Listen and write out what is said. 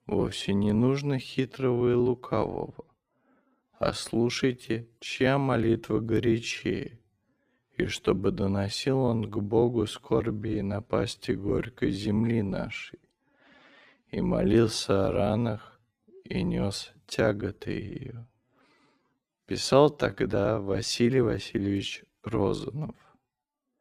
Вовсе не нужно хитрого и лукавого. А слушайте, чья молитва горячее, и чтобы доносил он к Богу скорби и напасти горькой земли нашей, и молился о ранах, и нес тяготы ее. Писал тогда Василий Васильевич Розанов.